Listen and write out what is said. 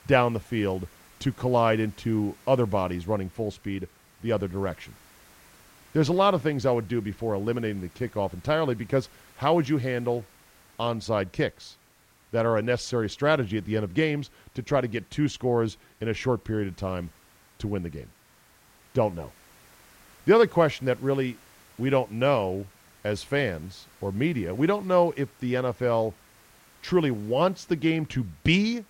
down the field to collide into other bodies running full speed the other direction. There's a lot of things I would do before eliminating the kickoff entirely because how would you handle onside kicks? That are a necessary strategy at the end of games to try to get two scores in a short period of time to win the game. Don't know. The other question that really we don't know as fans or media, we don't know if the NFL truly wants the game to be